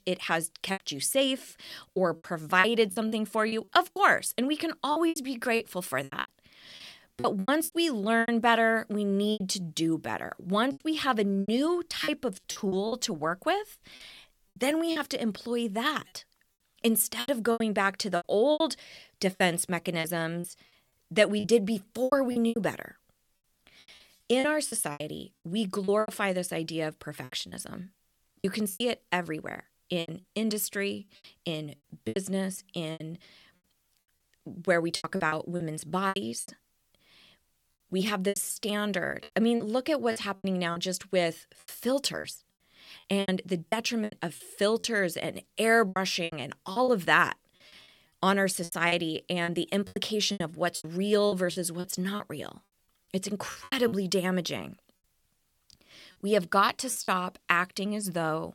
it has kept you safe or provided something for you? Of course. And we can always be grateful for that. But once we learn better, we need to do better. Once we have a new type of tool to work with, then we have to employ that. Instead of going back to the old defense mechanisms that we did before we knew better, in our society, we glorify this idea of perfectionism. You can see it everywhere in industry, in business, in where we talk about women's bodies. We have this standard. I mean, look at what's happening now just with filters. And the detriment of filters and airbrushing and all of that on our society, and the implication of what's real versus what's not real. It's incredibly damaging. We have got to stop acting as though